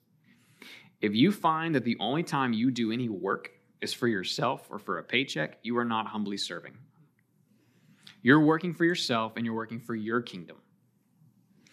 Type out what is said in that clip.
if you find that the only time you do any work is for yourself or for a paycheck, you are not humbly serving. You're working for yourself, and you're working for your kingdom.